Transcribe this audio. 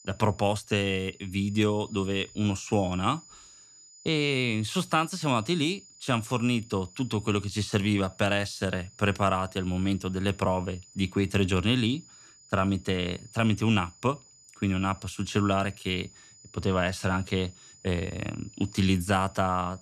Proposte video dove uno suona e in sostanza siamo andati lì. Ci hanno fornito tutto quello che ci serviva per essere preparati al momento delle prove di quei tre giorni lì tramite, tramite un'app, quindi un'app sul cellulare che poteva essere anche eh, utilizzata